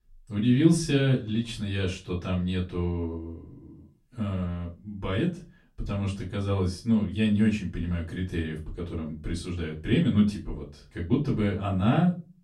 Удивился лично я, что там нету э, Баэт, потому что казалось, ну, я не очень понимаю критериев, по которым присуждают премию, ну, типа вот, как будто бы она,